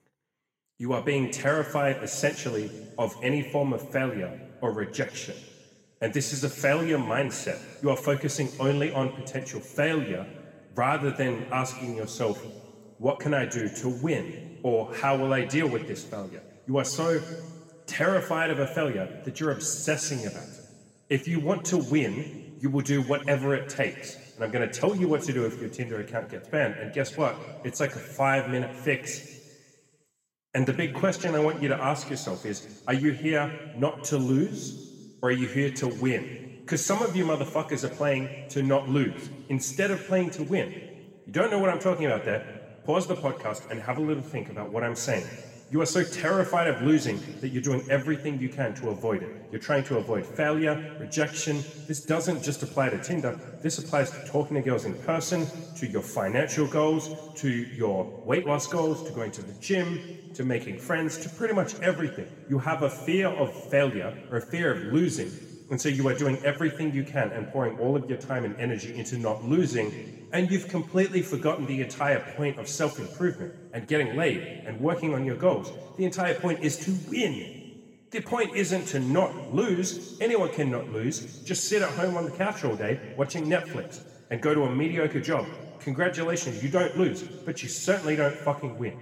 You are being terrified essentially of any form of failure or rejection. And this is a failure mindset. You are focusing only on potential failure rather than asking yourself, what can I do to win? Or how will I deal with this failure? You are so terrified of a failure that you're obsessing about it. If you want to win, you will do whatever it takes. And I'm going to tell you what to do if your Tinder account gets banned. And guess what? It's like a five minute fix. And the big question I want you to ask yourself is Are you here not to lose or are you here to win? Because some of you motherfuckers are playing to not lose instead of playing to win. You don't know what I'm talking about there. Pause the podcast and have a little think about what I'm saying. You are so terrified of losing that you're doing everything you can to avoid it. You're trying to avoid failure, rejection. This doesn't just apply to Tinder, this applies to talking to girls in person, to your financial goals, to your weight loss goals, to going to the gym, to making friends, to pretty much everything. You have a fear of failure or a fear of losing. And so you are doing everything you can and pouring all of your time and energy into not losing. And you've completely forgotten the entire point of self improvement and getting laid and working on your goals. The entire point is to win. The point isn't to not lose. Anyone can not lose. Just sit at home on the couch all day watching Netflix and go to a mediocre job. Congratulations, you don't lose, but you certainly don't fucking win.